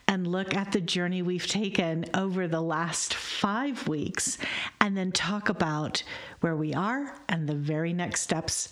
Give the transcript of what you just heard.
and look at the journey we've taken over the last five weeks. And then talk about where we are and the very next steps